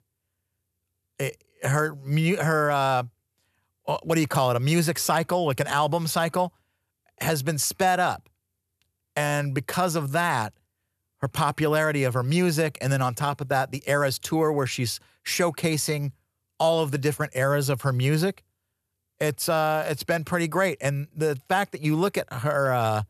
it, her her uh, what do you call it a music cycle like an album cycle has been sped up. And because of that, her popularity of her music and then on top of that the eras tour where she's showcasing, all of the different eras of her music, it's uh, it's been pretty great. And the fact that you look at her uh,